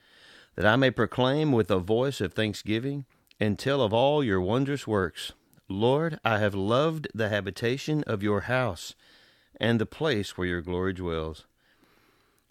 that I may proclaim with a voice of thanksgiving, and tell of all your wondrous works. Lord, I have loved the habitation of your house, and the place where your glory dwells.